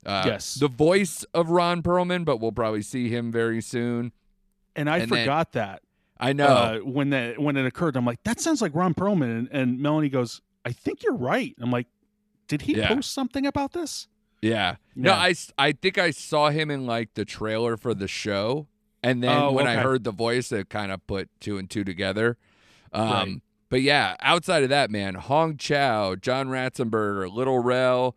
yes the voice of Ron Perlman but we'll probably see him very soon and I and forgot then, that I know uh, when that when it occurred I'm like that sounds like Ron Perlman and, and Melanie goes. I think you're right. I'm like, did he yeah. post something about this? Yeah. yeah. No, I, I think I saw him in like the trailer for the show. And then oh, when okay. I heard the voice, it kind of put two and two together. Um, right. But yeah, outside of that, man, Hong Chow, John Ratzenberger, Little Rel,